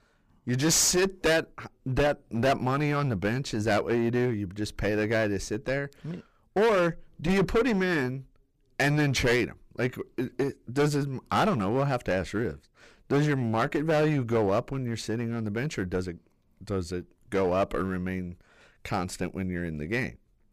You just sit that that that money on the bench. Is that what you do? You just pay the guy to sit there, mm-hmm. or do you put him in and then trade him? Like, it, it, does it, I don't know. We'll have to ask Riv. Does your market value go up when you're sitting on the bench, or does it does it go up or remain constant when you're in the game?